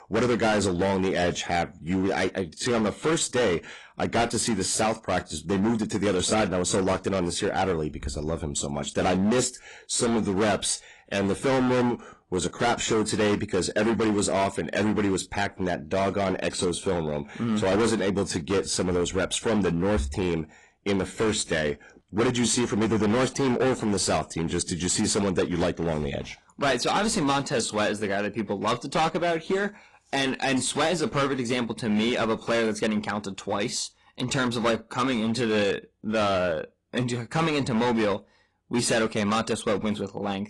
What other guys along the edge have you? I, I see on the first day. I got to see the South practice. They moved it to the other side and I was so locked in on this here adderley because I love him so much that I missed some of the reps and the film room was a crap show today because everybody was off and everybody was packed in that doggone Exos film room. Mm-hmm. So I wasn't able to get some of those reps from the North team in the first day. What did you see from either the North team or from the South team? Just did you see someone that you liked along the edge? Right. So obviously Montez Sweat is the guy that people love to talk about here. And, and Sweat is a perfect example to me of a player that's getting counted twice in terms of like coming into the the into coming into mobile, we said, okay, Montez Sweat wins with